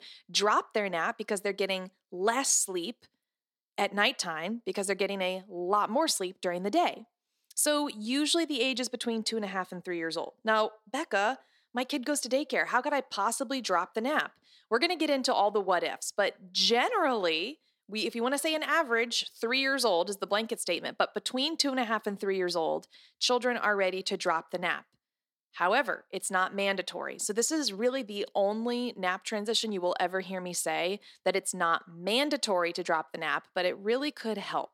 drop their nap because they're getting less sleep at nighttime because they're getting a lot more sleep during the day. So usually the age is between two and a half and three years old. Now, Becca, my kid goes to daycare. How could I possibly drop the nap? We're gonna get into all the what ifs, but generally we, if you wanna say an average, three years old is the blanket statement, but between two and a half and three years old, children are ready to drop the nap. However, it's not mandatory. So this is really the only nap transition you will ever hear me say that it's not mandatory to drop the nap, but it really could help.